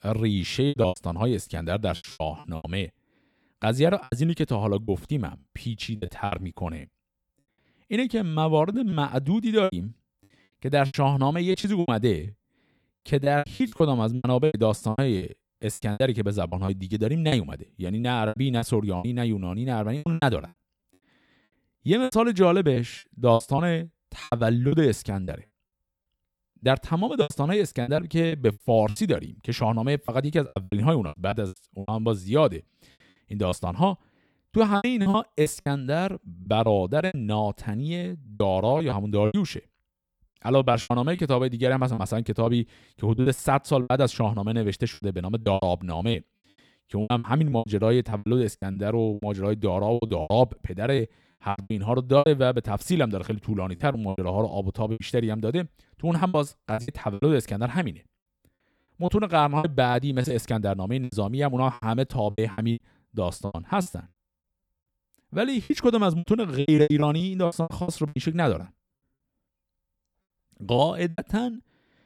ریشه داستانهای اسکندر در شاهنامه قضیه رو از اینی که تا حالا گفتیمم هم پیچیده تر میکنه اینه که موارد معدودی داریم که در شاهنامه یه چیزی اومده که در هیچ کدام از منابع داستانهای اسکندری که به زبانهای دیگه داریم نیومده یعنی نه عربی نه سوریانی نه یونانی نه ارمنی اون ندارن یه مثال جالبش داستان تولد اسکندره در تمام داستانهای اسکندر که به فارسی داریم که شاهنامه فقط یکی از اولین های اوناست بعد از اونها هم با زیاده این داستانها تو همه اینها اسکندر برادر ناتنی دارا یا همون داریوشه علاوه بر شاهنامه کتابهای دیگری هم مثلا مثلا کتابی که حدود 100 سال بعد از شاهنامه نوشته شده به نام دارابنامه که اونم هم همین ماجرای تولد اسکندر و ماجرای داراب و داراب پدر هر دو اینها رو داره و به تفصیل هم داره خیلی طولانی تر اون ماجراها رو آب و تاب بیشتری هم داده تو اون هم باز قضیه تولد اسکندر همینه متون قرنهای بعدی مثل اسکندرنامه نظامی هم اونا همه تابع همین داستان هستن ولی هیچ کدوم از متون غیر ایرانی این داستان خاص رو به این شکل ندارن